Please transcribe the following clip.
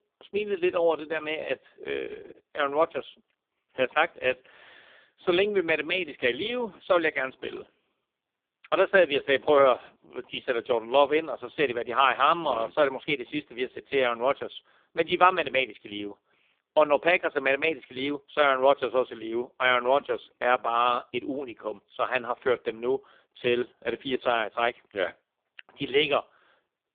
smilede lidt over det der med, at Aaron Rodgers havde sagt, at så længe vi matematisk er i live, så vil jeg gerne spille. Og der sad vi og sagde, prøv at høre, de sætter Jordan Love ind, og så ser de, hvad de har i ham, mm. og så er det måske det sidste, vi har set til Aaron Rodgers. Men de var matematisk i live. Og når Packers er matematisk i live, så er Aaron Rodgers også i live. Og Aaron Rodgers er bare et unikum, så han har ført dem nu til, er det fire sejre i træk? Yeah. De ligger